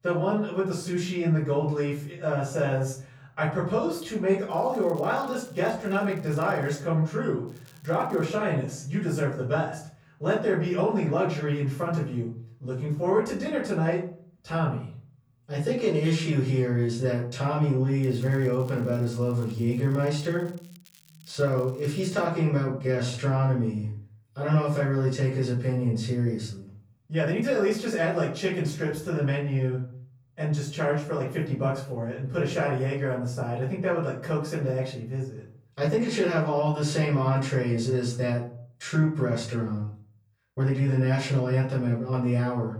The one with the sushi and the gold leaf uh, says I propose to make all your wildest gastronomic desires come true Drop your shyness You deserve the best Let there be only luxury in front of you looking forward to dinner tonight, Tommy. I think an issue here is that Tommy Lee is very open about his love of Jaegermeister. So, if he's talking about gastronomy, I don't know if I really take his opinion seriously. Yeah, they need to at least just add like chicken strips to the menu and just charge for like 50 bucks for it and put a shot of Jaeger on the side. I think that would like coax him to actually visit. I think it should have all the same entrees as that troop restaurant. Where they do the national anthem on the hour.